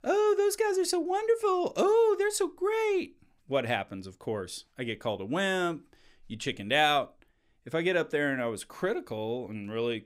oh, those guys are so wonderful. Oh, they're so great. What happens? Of course, I get called a wimp. You chickened out. If I get up there and I was critical and really